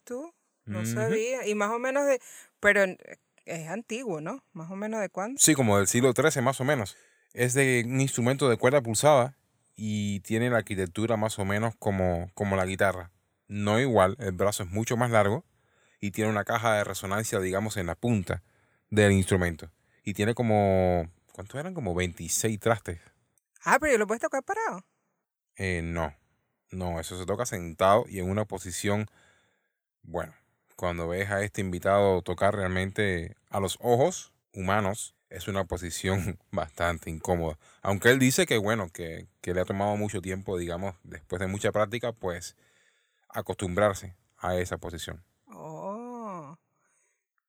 tú. No mm-hmm. sabía. Y más o menos de. Pero es antiguo, ¿no? Más o menos de cuándo? Sí, como del siglo XIII, más o menos. Es de un instrumento de cuerda pulsada y tiene la arquitectura más o menos como, como la guitarra. No igual, el brazo es mucho más largo y tiene una caja de resonancia, digamos, en la punta del instrumento. Y tiene como. ¿Cuántos eran? Como 26 trastes. Ah, pero yo ¿lo puedes tocar parado? Eh, no. No, eso se toca sentado y en una posición. Bueno, cuando ves a este invitado tocar realmente a los ojos humanos. Es una posición bastante incómoda. Aunque él dice que, bueno, que, que le ha tomado mucho tiempo, digamos, después de mucha práctica, pues acostumbrarse a esa posición. Oh.